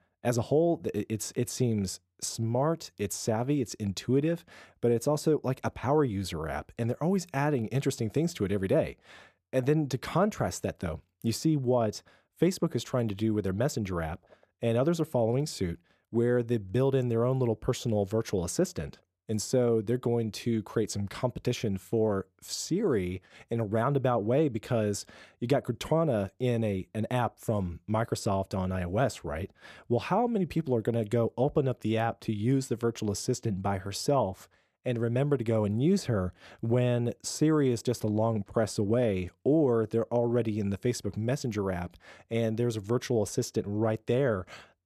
as a whole. It's it seems Smart, it's savvy, it's intuitive, but it's also like a power user app, and they're always adding interesting things to it every day. And then to contrast that, though, you see what Facebook is trying to do with their Messenger app, and others are following suit, where they build in their own little personal virtual assistant and so they're going to create some competition for siri in a roundabout way because you got cortana in a, an app from microsoft on ios right well how many people are going to go open up the app to use the virtual assistant by herself and remember to go and use her when siri is just a long press away or they're already in the facebook messenger app and there's a virtual assistant right there